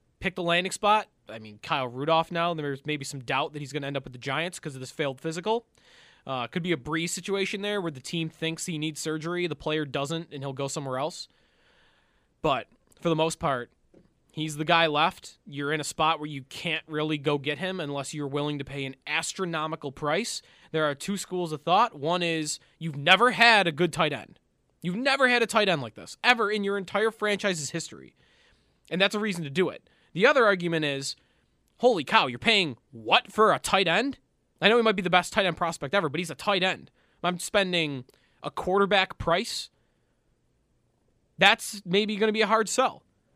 picked a landing spot. I mean, Kyle Rudolph now, there's maybe some doubt that he's going to end up with the Giants because of this failed physical. Uh, could be a breeze situation there where the team thinks he needs surgery. The player doesn't, and he'll go somewhere else. But for the most part, he's the guy left. You're in a spot where you can't really go get him unless you're willing to pay an astronomical price. There are two schools of thought. One is you've never had a good tight end. You've never had a tight end like this, ever in your entire franchise's history. And that's a reason to do it. The other argument is holy cow, you're paying what for a tight end? i know he might be the best tight end prospect ever but he's a tight end i'm spending a quarterback price that's maybe going to be a hard sell